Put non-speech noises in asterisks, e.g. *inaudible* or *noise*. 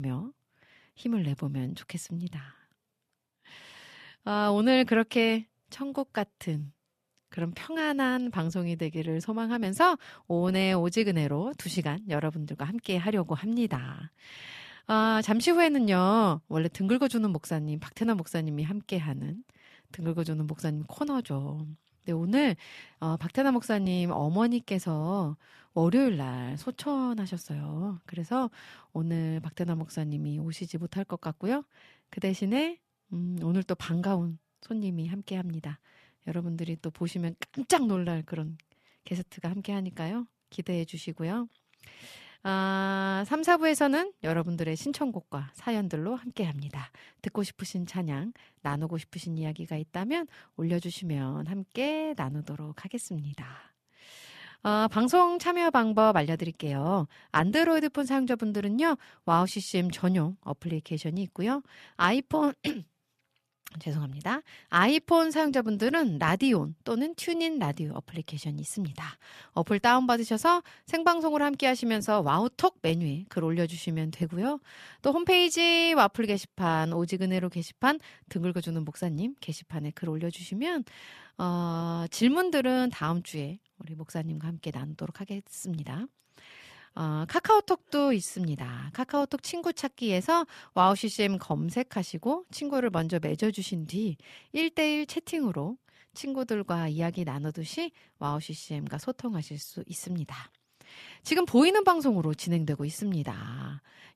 힘을 내보면 좋겠습니다. 아, 오늘 그렇게 천국 같은 그런 평안한 방송이 되기를 소망하면서 오늘 오직은혜로 두 시간 여러분들과 함께 하려고 합니다. 아, 잠시 후에는요, 원래 등 긁어주는 목사님, 박태나 목사님이 함께 하는 등 긁어주는 목사님 코너죠. 네, 오늘, 어, 박태나 목사님 어머니께서 월요일 날 소천하셨어요. 그래서 오늘 박태나 목사님이 오시지 못할 것 같고요. 그 대신에, 음, 오늘 또 반가운 손님이 함께 합니다. 여러분들이 또 보시면 깜짝 놀랄 그런 게스트가 함께 하니까요. 기대해 주시고요. 아, 3, 4부에서는 여러분들의 신청곡과 사연들로 함께 합니다. 듣고 싶으신 찬양, 나누고 싶으신 이야기가 있다면 올려주시면 함께 나누도록 하겠습니다. 어, 아, 방송 참여 방법 알려드릴게요. 안드로이드 폰 사용자분들은요, 와우CCM 전용 어플리케이션이 있고요. 아이폰, *laughs* 죄송합니다. 아이폰 사용자분들은 라디온 또는 튜닝 라디오 어플리케이션이 있습니다. 어플 다운 받으셔서 생방송을 함께 하시면서 와우톡 메뉴에 글 올려주시면 되고요. 또 홈페이지 와플 게시판 오지근해로 게시판 등을 거주는 목사님 게시판에 글 올려주시면 어 질문들은 다음 주에 우리 목사님과 함께 나누도록 하겠습니다. 어, 카카오톡도 있습니다. 카카오톡 친구 찾기에서 와우CCM 검색하시고 친구를 먼저 맺어주신 뒤 1대1 채팅으로 친구들과 이야기 나누듯이 와우CCM과 소통하실 수 있습니다. 지금 보이는 방송으로 진행되고 있습니다.